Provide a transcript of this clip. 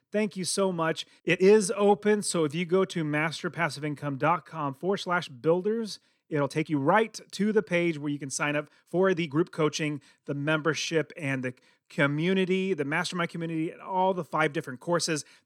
thank you so much. It is open. So if you go to masterpassiveincome.com forward slash builders it'll take you right to the page where you can sign up for the group coaching, the membership and the community, the mastermind community and all the five different courses